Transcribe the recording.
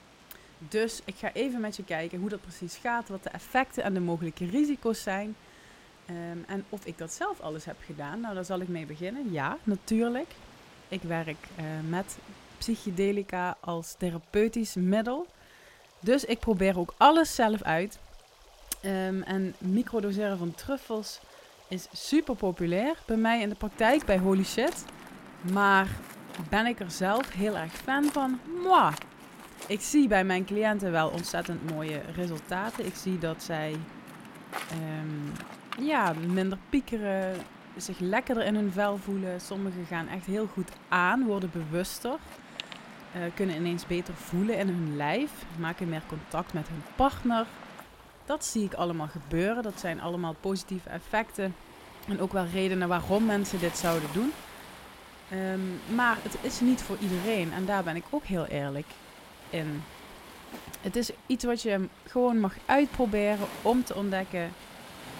Dus ik ga even met je kijken hoe dat precies gaat, wat de effecten en de mogelijke risico's zijn. Um, en of ik dat zelf alles heb gedaan. Nou, daar zal ik mee beginnen. Ja, natuurlijk. Ik werk uh, met psychedelica als therapeutisch middel. Dus ik probeer ook alles zelf uit. Um, en microdoseren van truffels. Is super populair bij mij in de praktijk, bij Holy Shit. Maar ben ik er zelf heel erg fan van? Moi! Ik zie bij mijn cliënten wel ontzettend mooie resultaten. Ik zie dat zij um, ja, minder piekeren, zich lekkerder in hun vel voelen. Sommigen gaan echt heel goed aan, worden bewuster. Uh, kunnen ineens beter voelen in hun lijf. Maken meer contact met hun partner. Dat zie ik allemaal gebeuren. Dat zijn allemaal positieve effecten. En ook wel redenen waarom mensen dit zouden doen. Um, maar het is niet voor iedereen. En daar ben ik ook heel eerlijk in. Het is iets wat je gewoon mag uitproberen om te ontdekken